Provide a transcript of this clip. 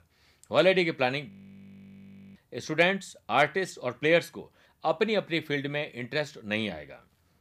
holiday की planning students artist और players को अपनी अपनी फील्ड में इंटरेस्ट नहीं आएगा